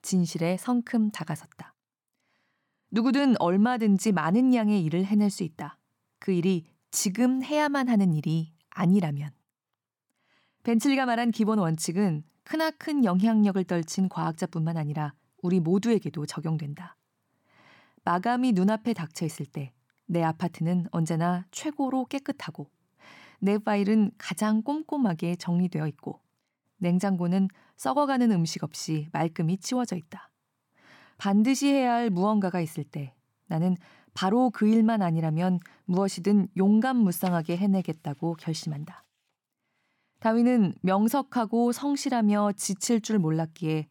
진실에 성큼 다가섰다. 누구든 얼마든지 많은 양의 일을 해낼 수 있다. 그 일이 지금 해야만 하는 일이 아니라면. 벤칠리가 말한 기본 원칙은 크나큰 영향력을 떨친 과학자뿐만 아니라 우리 모두에게도 적용된다. 마감이 눈앞에 닥쳐있을 때내 아파트는 언제나 최고로 깨끗하고 내 파일은 가장 꼼꼼하게 정리되어 있고 냉장고는 썩어가는 음식 없이 말끔히 치워져 있다. 반드시 해야 할 무언가가 있을 때 나는 바로 그 일만 아니라면 무엇이든 용감무쌍하게 해내겠다고 결심한다. 다윈은 명석하고 성실하며 지칠 줄 몰랐기에